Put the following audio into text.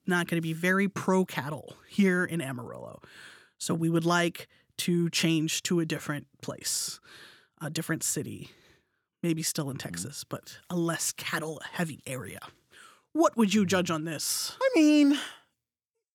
not going to be very pro cattle here in Amarillo. So we would like to change to a different place a different city maybe still in Texas but a less cattle heavy area what would you judge on this i mean